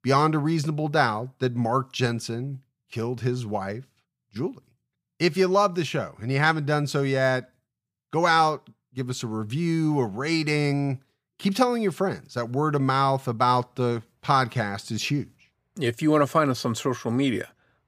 beyond a reasonable doubt that mark jensen killed his wife, julie? if you love the show, and you haven't done so yet, go out, give us a review, a rating. keep telling your friends. that word of mouth about the podcast is huge. if you want to find us on social media,